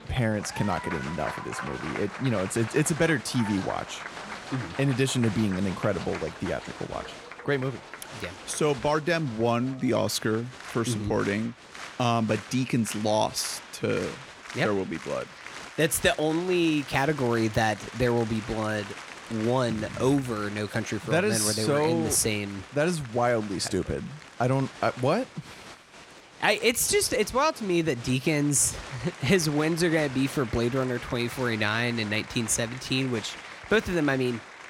parents cannot get enough of this movie it you know it's it's, it's a better tv watch Mm-hmm. In addition to being an incredible like theatrical watch. Great movie. Yeah. So Bardem won the Oscar for supporting mm-hmm. um but Deacon's lost to yep. There will be blood. That's the only category that There will be blood won over No Country for Women where they so, were in the same That is wildly category. stupid. I don't I, what? I, it's just it's wild to me that Deacons his wins are gonna be for Blade Runner twenty forty nine and nineteen seventeen, which both of them I mean,